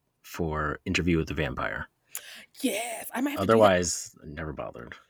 for Interview with the Vampire. Yes. I might have Otherwise, I never bothered.